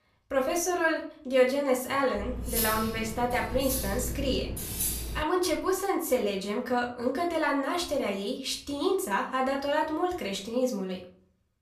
Profesorul Diogenes Allen de la Universitatea Princeton scrie am început să înțelegem că, încă de la nașterea ei, știința a datorat mult creștinismului.